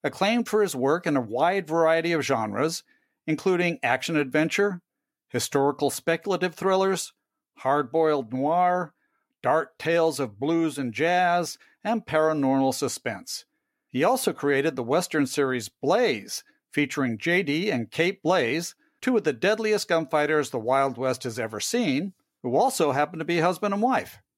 acclaimed for his work in a wide variety of genres, including action adventure, historical speculative thrillers, Hard boiled noir, dark tales of blues and jazz, and paranormal suspense. He also created the Western series Blaze, featuring JD and Kate Blaze, two of the deadliest gunfighters the Wild West has ever seen, who also happen to be husband and wife.